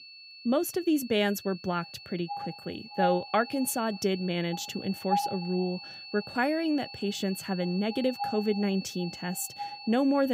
Most of these bans were blocked pretty quickly, though Arkansas did manage to enforce a rule requiring that patients have a negative COVID 19 test no more